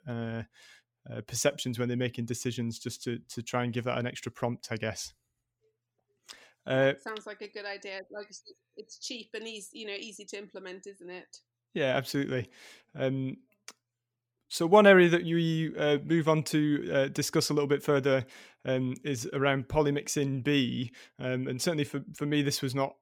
uh, uh uh, perceptions when they're making decisions, just to to try and give that an extra prompt, I guess. Uh, sounds like a good idea. Like it's cheap and easy, you know, easy to implement, isn't it? Yeah, absolutely. um So one area that we uh, move on to uh, discuss a little bit further um, is around polymix in B, um, and certainly for for me, this was not